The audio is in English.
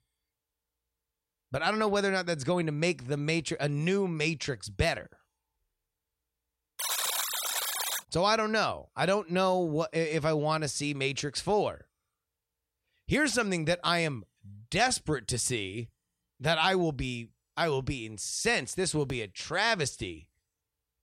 but I don't know whether or not that's going to make the Matrix a new Matrix better. So I don't know. I don't know what if I want to see Matrix Four. Here's something that I am desperate to see that I will be I will be incensed. This will be a travesty.